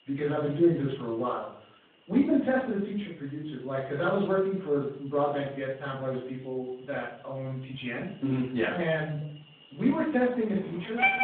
because I've been doing this for a while, we even tested a feature for YouTube, like, because I was working for Broadband TV at the time, who are the people that own TGN. Mm-hmm, yeah. And we were testing a feature,